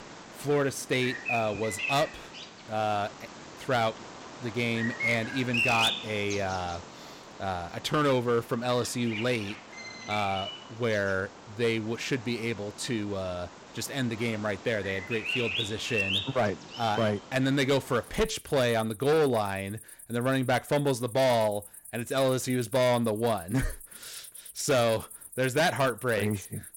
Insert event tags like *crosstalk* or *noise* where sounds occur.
Florida State uh, was up uh, throughout the game and even got a, uh, uh, a turnover from LSU late. Uh, where they w- should be able to uh, just end the game right there. They had great field position, right, uh, right, and then they go for a pitch play on the goal line, and the running back fumbles the ball, and it's LSU's ball on the one. *laughs* so there's that heartbreak, Crazy.